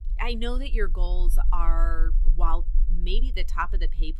i know that your goals are while maybe the top of the pay